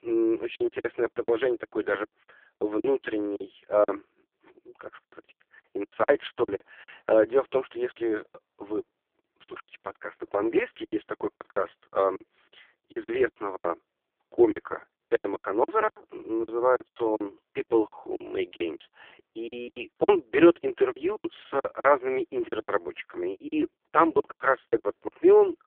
очень интересное продолжение, такой даже внутренний, э, как сказать, инсайт, что ли. Э, дело в том, что если вы слушаете подкасты по-английски, есть такой подкаст э, известного комика. Эдама Коновера, называется он People Who Make Games, и он берет интервью с разными инди-разработчиками, и там был как раз Эдвард Макмиллан,